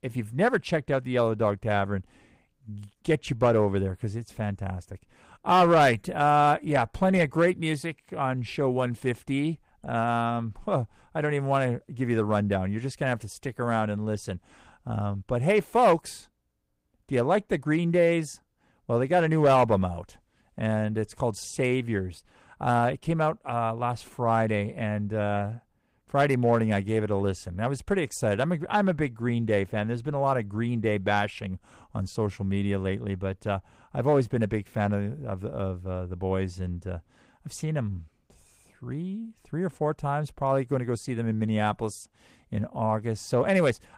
if you've never checked out the Yellow Dog Tavern, get your butt over there. Cause it's fantastic. All right. Uh yeah, plenty of great music on show one fifty. Um huh, I don't even want to give you the rundown. You're just gonna have to stick around and listen. Um but hey folks, do you like the green days? Well they got a new album out. And it's called Saviors. Uh it came out uh last Friday and uh Friday morning, I gave it a listen. I was pretty excited. I'm a, I'm a big Green Day fan. There's been a lot of Green Day bashing on social media lately, but uh, I've always been a big fan of of, of uh, the boys. And uh, I've seen them three three or four times. Probably going to go see them in Minneapolis in August. So, anyways,